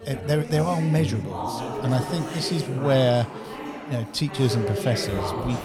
there, there are measurables and i think this is where you know teachers and professors we